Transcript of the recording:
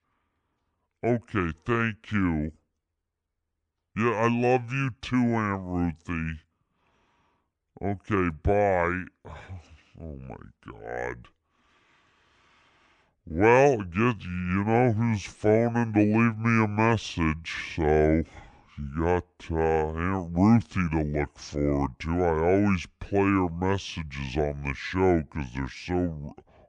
Okay, thank you. Yeah, I love you too, Aunt Ruthie. Okay, bye. Oh my God. Well, get you know who's phoning to leave me a message. So you got uh, Aunt Ruthie to look forward to. I always play her messages on the show because they're so